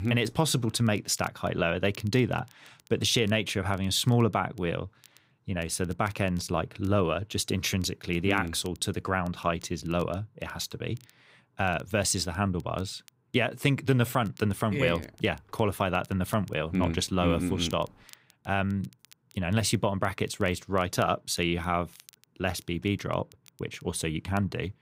and it's possible to make the stack height lower. They can do that. But the sheer nature of having a smaller back wheel, you know, so the back end's like lower, just intrinsically, the mm. axle to the ground height is lower, it has to be, uh, versus the handlebars. Yeah, think than the front than the front yeah, wheel. Yeah. yeah, qualify that than the front wheel, mm. not just lower mm-hmm. full stop. Um, you know, unless your bottom bracket's raised right up, so you have less BB drop, which also you can do.